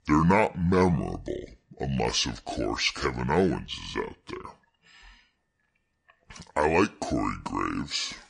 They're not memorable, unless of course Kevin Owens is out there. I like Corey Graves.